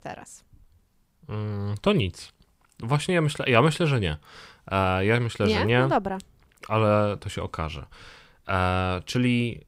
teraz. E, to nic. Właśnie, ja myślę, ja myślę, że nie. E, ja myślę, że nie? nie. No dobra. Ale to się okaże. E, czyli,